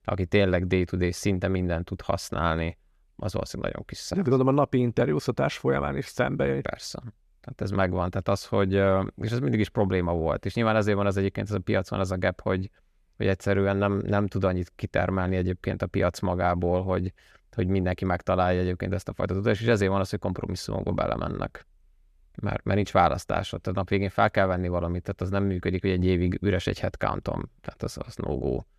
aki tényleg day to -day szinte mindent tud használni, az valószínűleg nagyon kis szám. Tudom, a napi interjúztatás folyamán is szembe jön. Persze. Tehát ez megvan. Tehát az, hogy, és ez mindig is probléma volt. És nyilván ezért van az egyébként ez a piacon az a gap, hogy, hogy egyszerűen nem, nem tud annyit kitermelni egyébként a piac magából, hogy, hogy mindenki megtalálja egyébként ezt a fajta tudást. És ezért van az, hogy kompromisszumokba belemennek mert, mert nincs választás, tehát a nap végén fel kell venni valamit, tehát az nem működik, hogy egy évig üres egy headcount tehát az, az no go.